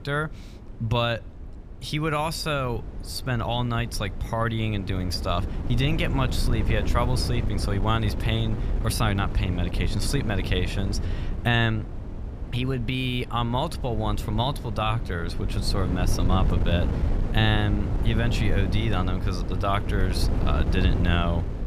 But he would also spend all nights like partying and doing stuff. He didn't get much sleep. He had trouble sleeping, so he wanted these pain or sorry, not pain medications, sleep medications, and. He would be on multiple ones from multiple doctors, which would sort of mess him up a bit, and he eventually OD'd on them because the doctors uh, didn't know,